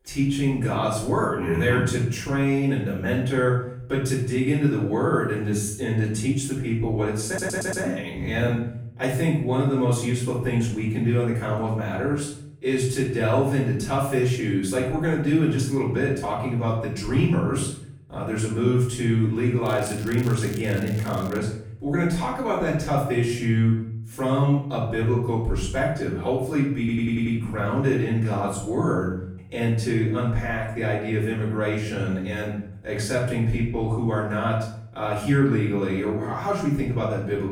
teaching God's word. You're mm-hmm. there to train and to mentor, but to dig into the word and to and to teach the people what it's saying. Mm-hmm. And I think one of the most useful things we can do on the Commonwealth Matters is to delve into tough issues, like we're going to do in just a little bit, talking about the Dreamers. Uh, there's a move to legalize the Dreamers again in Congress. But we're going to talk about that tough issue. From a biblical perspective, hopefully be grounded in God's Word and to unpack the idea of immigration and accepting people who are not uh, here legally, or how should we think about that